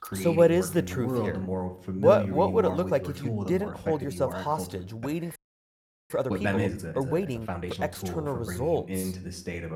so what is the truth here what what would it look like if you didn't hold yourself hostage waiting for other people or waiting for external results